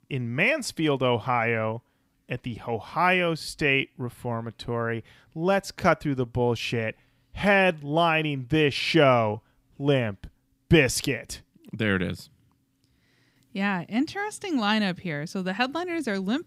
in mansfield ohio at the Ohio State Reformatory, let's cut through the bullshit, headlining this show, Limp Biscuit. There it is. Yeah, interesting lineup here. So the headliners are Limp